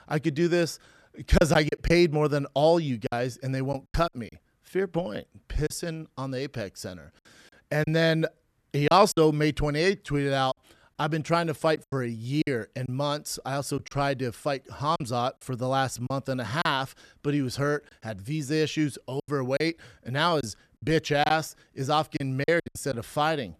I could do this because I get paid more than all you guys and they won't cut me. Fair point. Pissing on the Apex Center. And then he also, May 28th, tweeted out, I've been trying to fight for a year and months. I also tried to fight Hamzat for the last month and a half, but he was hurt, had visa issues, overweight, and now his bitch ass is off getting married instead of fighting.